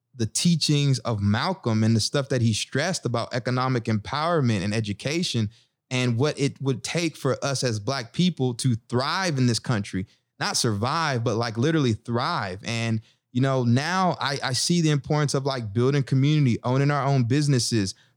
the teachings of Malcolm and the stuff that he stressed about economic empowerment and education and what it would take for us as Black people to thrive in this country, not survive, but like literally thrive. And, you know, now I, I see the importance of like building community, owning our own businesses,